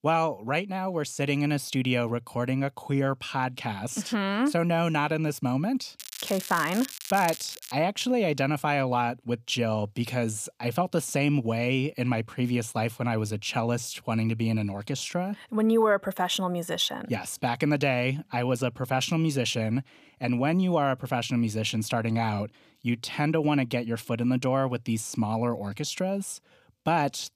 Well, right now we're sitting in a studio recording a queer podcast. Mm-hmm. So, no, not in this moment. Okay, fine. But I actually identify a lot with Jill because I felt the same way in my previous life when I was a cellist wanting to be in an orchestra. When you were a professional musician? Yes, back in the day, I was a professional musician. And when you are a professional musician starting out, you tend to want to get your foot in the door with these smaller orchestras but